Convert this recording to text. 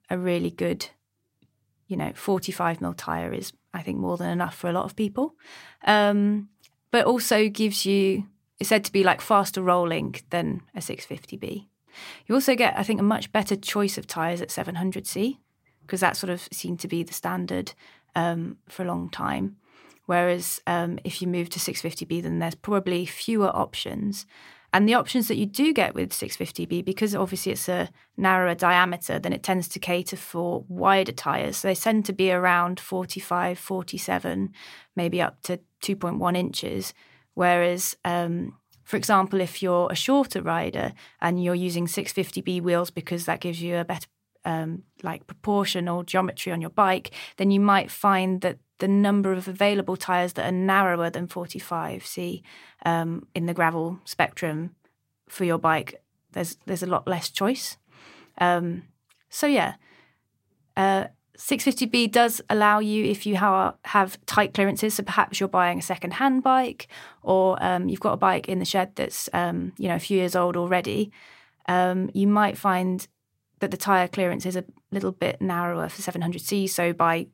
a really good, you know, forty-five mil tire is I think more than enough for a lot of people, um, but also gives you. It's said to be like faster rolling than a six hundred and fifty B. You also get I think a much better choice of tires at seven hundred C, because that sort of seemed to be the standard um, for a long time. Whereas um, if you move to six hundred and fifty B, then there's probably fewer options. And the options that you do get with 650b, because obviously it's a narrower diameter, then it tends to cater for wider tires. So they tend to be around 45, 47, maybe up to 2.1 inches. Whereas, um, for example, if you're a shorter rider and you're using 650b wheels because that gives you a better um, like proportion geometry on your bike, then you might find that. The number of available tires that are narrower than forty-five C um, in the gravel spectrum for your bike, there's there's a lot less choice. Um, so yeah, six fifty B does allow you if you have have tight clearances. So perhaps you're buying a second hand bike, or um, you've got a bike in the shed that's um, you know a few years old already. Um, you might find that the tire clearance is a little bit narrower for seven hundred C. So by